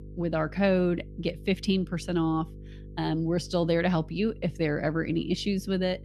with our code, get 15% off. Um, we're still there to help you if there are ever any issues with it.